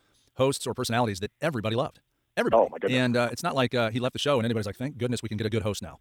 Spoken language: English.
hosts or personalities that everybody loved. Everybody. Oh, my goodness. And uh, it's not like uh, he left the show and anybody's like, thank goodness we can get a good host now.